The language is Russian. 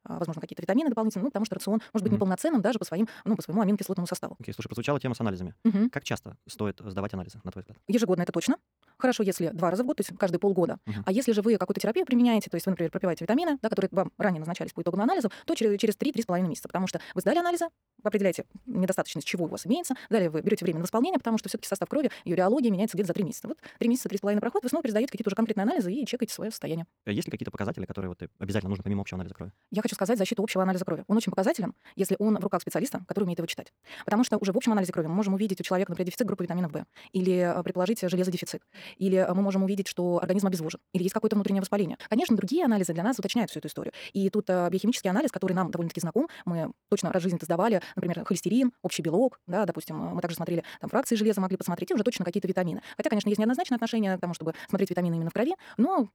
возможно, какие-то витамины дополнительно, ну, потому что рацион может быть mm-hmm. неполноценным даже по, своим, ну, по своему аминокислотному составу. Окей, okay. слушай, прозвучала тема с анализами. Mm-hmm. Как часто стоит сдавать анализы, на твой взгляд? Ежегодно это точно. Хорошо, если два раза в год, то есть каждые полгода. Угу. А если же вы какую-то терапию применяете, то есть вы, например, пропиваете витамины, да, которые вам ранее назначались по итогам анализов, то через 3-3,5 месяца, потому что вы сдали анализы, вы определяете недостаточность, чего у вас имеется. Далее вы берете время на восполнение, потому что все-таки состав крови, ее реология меняется где-то за три месяца. Вот три месяца три с половиной проходят, Вы снова передаете какие-то уже конкретные анализы и чекаете свое состояние. Есть ли какие-то показатели, которые вот обязательно нужны помимо общего анализа крови? Я хочу сказать: защиту общего анализа крови. Он очень показателен, если он в руках специалиста, который умеет его читать. Потому что уже в общем анализе крови мы можем увидеть у человека, например, дефицит группы витаминов В, или предположить железодефицит, или мы можем увидеть, что организм обезвожен, или есть какое-то внутреннее воспаление. Конечно, другие анализы для нас уточняют всю эту историю. И тут биохимический анализ, который нам довольно-таки знаком, мы точно раз в жизни-то сдавали, например, холестерин, общий белок. Да, допустим, мы также смотрели там, фракции железа, могли посмотреть, и уже точно какие-то витамины. Хотя, конечно, есть неоднозначное отношение к тому, чтобы смотреть витамины именно в крови, но